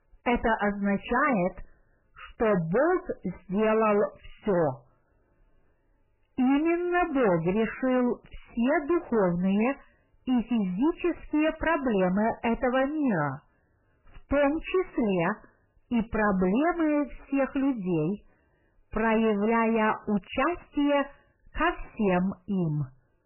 Это означает, что Бог сделал все. Именно Бог решил все духовные и физические проблемы этого мира, в том числе и проблемы всех людей, проявляя участие ко всем им.